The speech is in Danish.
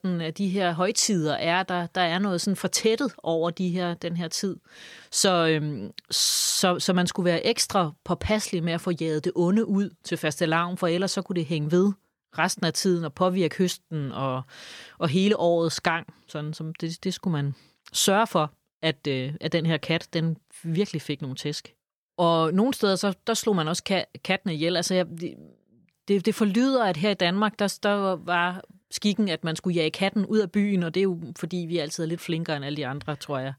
de her højtider er, der, der er noget sådan fortættet over de her, den her tid. Så, øhm, så, så, man skulle være ekstra påpasselig med at få jaget det onde ud til fastelavn, for ellers så kunne det hænge ved resten af tiden og påvirke høsten og, og hele årets gang. Sådan, som så det, det, skulle man sørge for, at, at den her kat den virkelig fik nogle tæsk. Og nogle steder så der slog man også ka- kattene ihjel. Altså jeg, det, det forlyder at her i Danmark der, der var skikken, at man skulle jage katten ud af byen og det er jo fordi vi altid er lidt flinkere end alle de andre tror jeg.